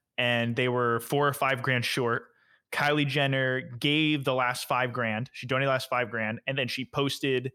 and they were four or five grand short. Kylie Jenner gave the last five grand. She donated the last five grand, and then she posted